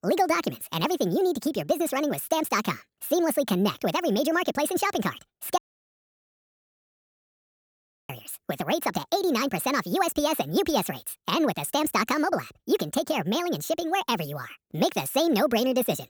legal documents, and everything you need to keep your business running with Stamps.com seamlessly connect with every major marketplace and shopping cart. Schedule carriers, with rates up to 89% off USPS and UPS rates. And with the Stamps.com mobile app, you can take care of mailing and shipping wherever you are. Make the same no brainer decision